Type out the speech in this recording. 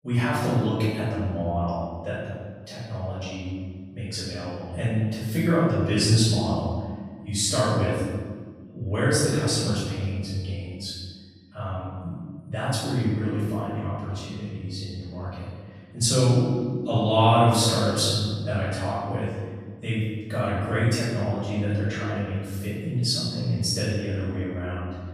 we have to look at the model that the technology makes available and to figure out the business model, you start with where's the customer 's pains and gains um, that's where you really find the opportunities in your market. And so, a lot of startups in, that I talk with, they've got a great technology that they're trying to make fit into something instead of the other way around.